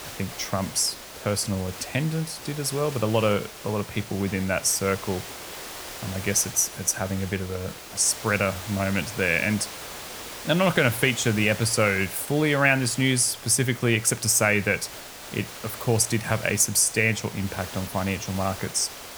I think Trump's personal attendant did as well, but a lot of a lot of people within that circle. Um, I guess it's it's having a bit of a, a spreader moment there, and I'm not going to feature the episode fully around this news specifically, except to say that it, of course, did have a substantial impact on financial markets